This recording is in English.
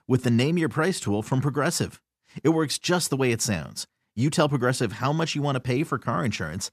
with the Name Your Price tool from Progressive. It works just the way it sounds. You tell Progressive how much you want to pay for car insurance,